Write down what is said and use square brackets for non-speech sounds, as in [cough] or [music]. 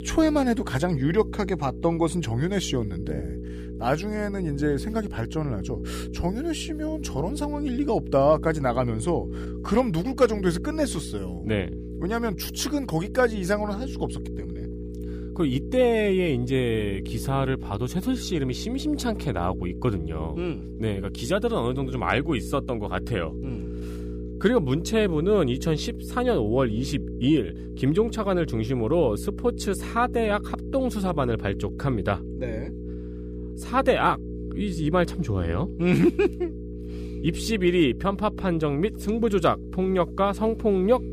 해도 가장 유력하게 봤던 것은 정윤혜 씨였는데, 나중에는 이제 생각이 발전을 하죠. 정윤혜 씨면 저런 상황일 리가 없다.까지 나가면서, 그럼 누굴까 정도에서 끝냈었어요. 네. 왜냐면 하 추측은 거기까지 이상으로할 수가 없었기 때문에. 그이때의이제 기사를 봐도 최소식 씨 이름이 심심찮게 나오고 있거든요. 음. 네. 기자들은 어느 정도 좀 알고 있었던 것 같아요. 음. 그리고 문체부는 2014년 5월 22일 김종차관을 중심으로 스포츠 4대학 합동수사반을 발족합니다. 네, 4대학 이말참 이 좋아해요. [laughs] 입시비리 편파판정 및 승부조작 폭력과 성폭력